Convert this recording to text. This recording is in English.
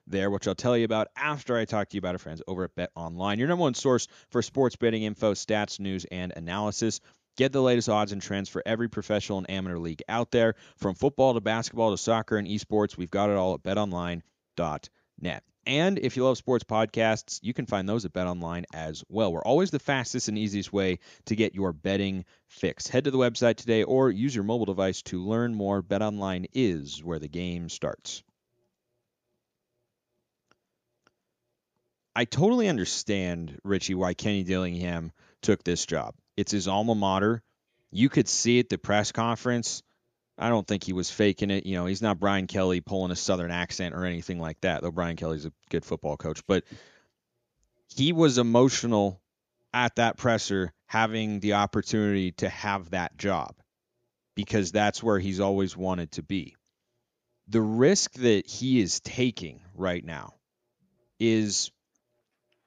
there, which I'll tell you about after I talk to you about it, friends, over at Bet Online. Your number one source for sports betting info, stats, news, and analysis. Get the latest odds and trends for every professional and amateur league out there, from football to basketball to soccer and esports. We've got it all at betonline.com. Net. And if you love sports podcasts, you can find those at Bet Online as well. We're always the fastest and easiest way to get your betting fixed. Head to the website today or use your mobile device to learn more. Bet Online is where the game starts. I totally understand, Richie, why Kenny Dillingham took this job. It's his alma mater. You could see it at the press conference. I don't think he was faking it. You know, he's not Brian Kelly pulling a Southern accent or anything like that, though Brian Kelly's a good football coach. But he was emotional at that presser having the opportunity to have that job because that's where he's always wanted to be. The risk that he is taking right now is